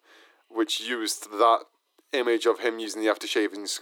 which used that image of him using the aftershave and